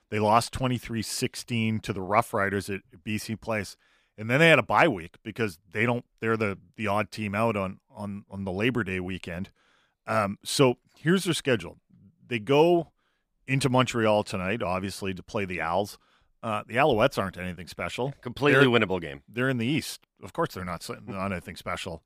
they lost 23-16 to the Rough Riders at BC Place. And then they had a bye week because they don't, they're the, the odd team out on, on, on the Labor Day weekend. Um, so here's their schedule. They go into Montreal tonight, obviously to play the Owls. Uh, the Alouettes aren't anything special. Yeah, completely they're, winnable game. They're in the East. Of course they're not, not anything special.